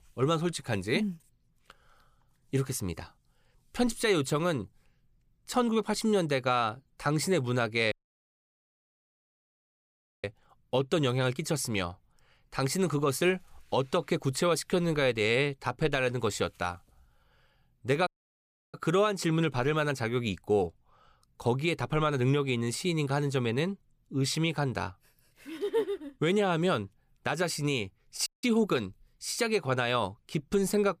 얼마나 솔직한지. 이렇게 씁니다. 편집자의 요청은 1980년대가 당신의 문학에 어떤 영향을 끼쳤으며 당신은 그것을 어떻게 구체화시켰는가에 대해 답해달라는 것이었다. 내가 그러한 질문을 받을 만한 자격이 있고 거기에 답할 만한 능력이 있는 시인인가 하는 점에는 의심이 간다. 왜냐하면 나 자신이 시 혹은 시작에 관하여 깊은